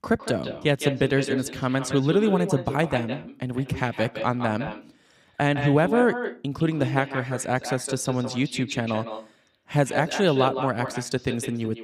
crypto. He had some bidders in his comments who literally wanted to buy them and wreak havoc on them. And whoever, including the hacker, has access to someone's YouTube channel has actually a lot more access to things than you would